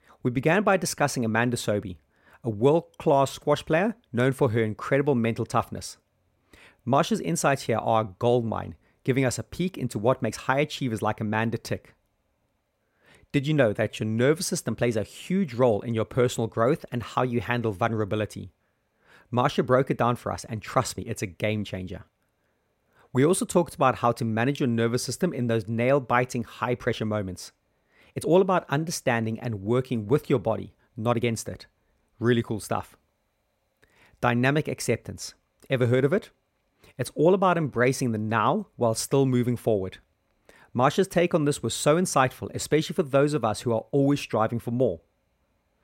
We began by discussing Amanda Sobi, a world class squash player known for her incredible mental toughness. Marsha's insights here are a goldmine, giving us a peek into what makes high achievers like Amanda tick. Did you know that your nervous system plays a huge role in your personal growth and how you handle vulnerability? Marsha broke it down for us, and trust me, it's a game changer. We also talked about how to manage your nervous system in those nail biting, high pressure moments. It's all about understanding and working with your body, not against it. Really cool stuff. Dynamic acceptance. Ever heard of it? it's all about embracing the now while still moving forward marsha's take on this was so insightful especially for those of us who are always striving for more